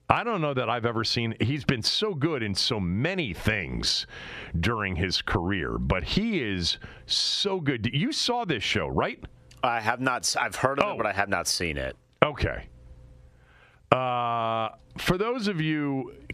i don't know that i've ever seen he's been so good in so many things during his career but he is so good you saw this show right i have not i've heard of oh. it but i have not seen it okay uh for those of you